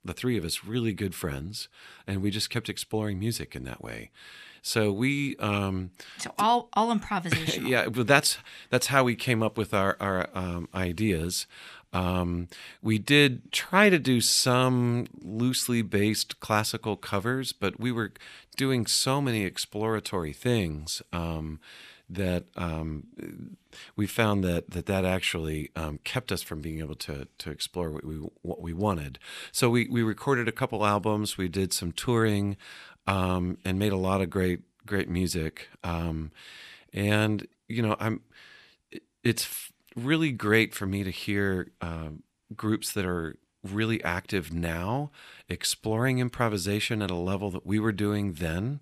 the three of us, really good friends. And we just kept exploring music in that way. So we. Um, so all, all improvisation. Yeah, but that's that's how we came up with our, our um, ideas. Um we did try to do some loosely based classical covers but we were doing so many exploratory things um, that um, we found that that that actually um, kept us from being able to to explore what we what we wanted so we we recorded a couple albums we did some touring um, and made a lot of great great music um and you know I'm it's really great for me to hear uh, groups that are really active now exploring improvisation at a level that we were doing then